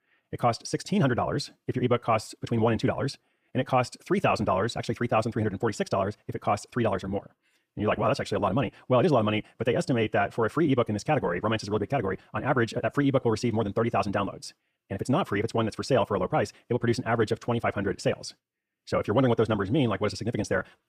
It costs $1,600 if your ebook costs between one and two dollars. And it costs $3,000, actually $3,346, if it costs $3 or more. And you're like, wow, that's actually a lot of money. Well, it is a lot of money, but they estimate that for a free ebook in this category, romance is a really big category, on average, that free ebook will receive more than 30,000 downloads. And if it's not free, if it's one that's for sale for a low price, it will produce an average of 2,500 sales. So if you're wondering what those numbers mean, like what is the significance there,